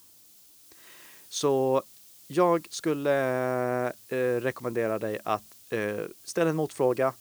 Så... Jag skulle eh, rekommendera dig att eh, ställa en motfråga,